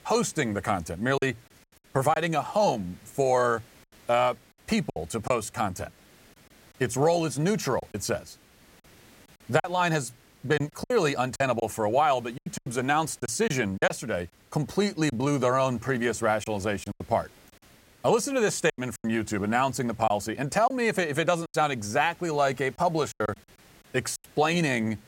hosting the content merely providing a home for uh, people to post content its role is neutral it says that line has been clearly untenable for a while but youtube's announced decision yesterday completely blew their own previous rationalizations apart now listen to this statement from youtube announcing the policy and tell me if it, if it doesn't sound exactly like a publisher explaining